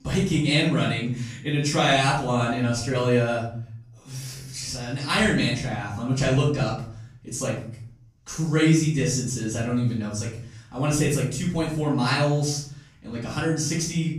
biking, and running in a triathlon in Australia. An Ironman triathlon, which I looked up. It's like crazy distances. I don't even know. It's like, I want to say it's like 2.4 miles and like 160